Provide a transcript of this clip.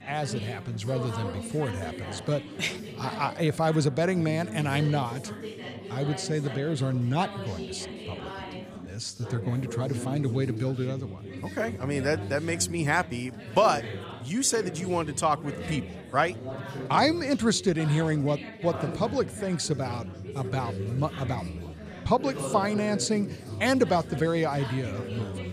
as it happens rather than before it happens. But I, I, if I was a betting man—and I'm not—I would say the Bears are not going to seek public money on this; that they're going to try to find a way to build it otherwise. Okay, I mean that—that that makes me happy. But you said that you wanted to talk with the people, right? I'm interested in hearing what, what the public thinks about about about. Public financing and about the very idea of